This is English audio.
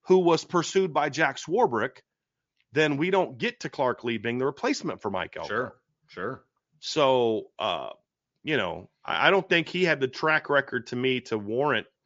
who was pursued by Jack Swarbrick, then we don't get to Clark Lee being the replacement for Mike Elko. Sure. Sure. So, uh, you know, I don't think he had the track record to me to warrant